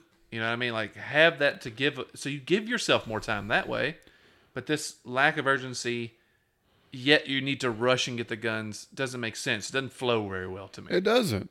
You know what I mean? Like have that to give so you give yourself more time that way. But this lack of urgency yet you need to rush and get the guns doesn't make sense. It doesn't flow very well to me. It doesn't.